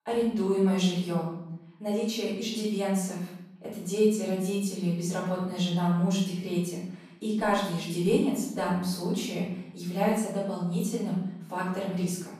арендуемое жилье, наличие иждивенцев, это дети, родители, безработная жена, муж в декрете. И каждый иждивенец в данном случае является дополнительным фактором риска.